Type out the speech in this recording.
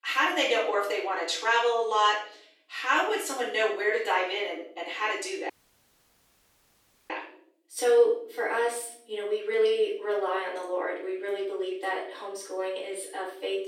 how do they know, or if they want to travel a lot? How would someone know where to dive in and, and how to do that? So for us, you know, we really rely on the Lord. We really believe that homeschooling is a faith